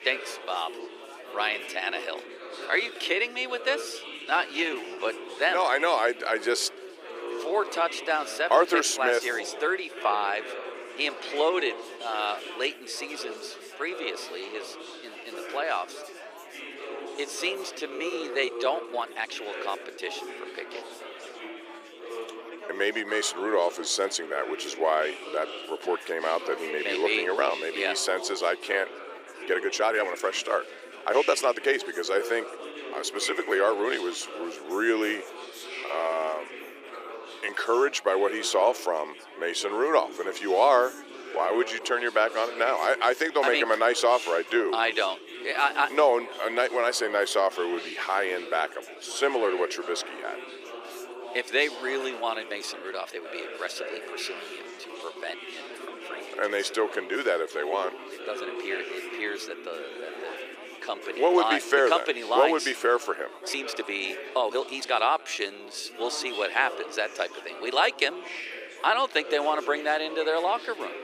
stinks, Bob. Ryan Tannehill. Are you kidding me with this? Not you, but them. No, I know. I, I just four touchdowns, seven. Arthur picks Smith. He's 35. He imploded uh, late in seasons previously. His in, in the playoffs. It seems to me they don't want actual competition for Pickett. And maybe Mason Rudolph is sensing that, which is why that report came out that he may maybe. be looking around. Maybe yeah. he senses I can't get a good shot here. I want a fresh start. I hope that's not the case because I think uh, specifically Art Rooney was was really. um uh, Encouraged by what he saw from Mason Rudolph, and if you are, why would you turn your back on it now? I, I think they'll make I mean, him a nice offer. I do. I don't. I, I, no. A, a, when I say nice offer, it would be high end backup similar to what Trubisky had. If they really wanted Mason Rudolph, they would be aggressively pursuing him to prevent him from free agency, and they still can do that if they want. It doesn't appear. It appears that the that the. Company what would line. be fair? The company lines what would be fair for him? Seems to be, oh, he'll, he's got options. We'll see what happens. That type of thing. We like him. I don't think they want to bring that into their locker room.